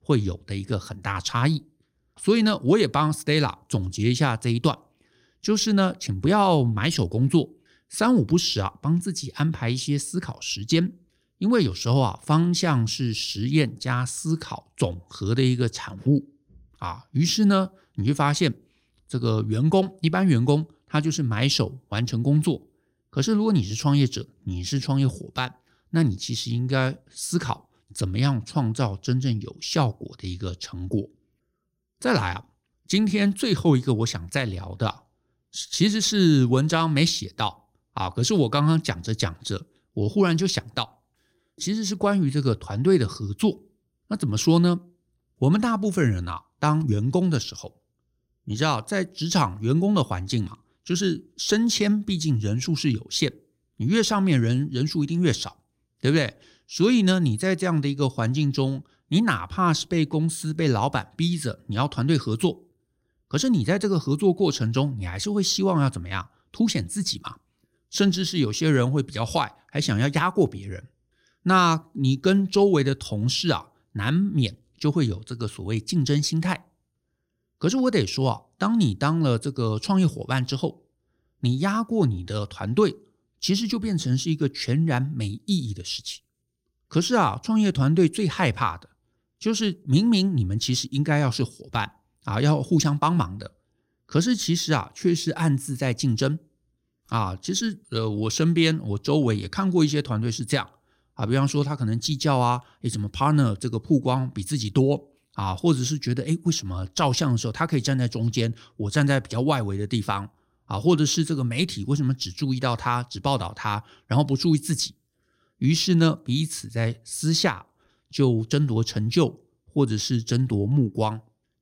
会有的一个很大差异。所以呢，我也帮 Stella 总结一下这一段，就是呢，请不要买手工作，三五不时啊，帮自己安排一些思考时间，因为有时候啊，方向是实验加思考总和的一个产物。啊，于是呢，你会发现这个员工一般员工他就是买手完成工作。可是如果你是创业者，你是创业伙伴，那你其实应该思考怎么样创造真正有效果的一个成果。再来啊，今天最后一个我想再聊的其实是文章没写到啊，可是我刚刚讲着讲着，我忽然就想到，其实是关于这个团队的合作。那怎么说呢？我们大部分人啊。当员工的时候，你知道在职场员工的环境嘛？就是升迁，毕竟人数是有限，你越上面人人数一定越少，对不对？所以呢，你在这样的一个环境中，你哪怕是被公司、被老板逼着你要团队合作，可是你在这个合作过程中，你还是会希望要怎么样凸显自己嘛？甚至是有些人会比较坏，还想要压过别人。那你跟周围的同事啊，难免。就会有这个所谓竞争心态。可是我得说啊，当你当了这个创业伙伴之后，你压过你的团队，其实就变成是一个全然没意义的事情。可是啊，创业团队最害怕的就是，明明你们其实应该要是伙伴啊，要互相帮忙的，可是其实啊，却是暗自在竞争啊。其实，呃，我身边、我周围也看过一些团队是这样。啊，比方说他可能计较啊，诶，怎么 partner 这个曝光比自己多啊，或者是觉得诶，为什么照相的时候他可以站在中间，我站在比较外围的地方啊，或者是这个媒体为什么只注意到他，只报道他，然后不注意自己？于是呢，彼此在私下就争夺成就，或者是争夺目光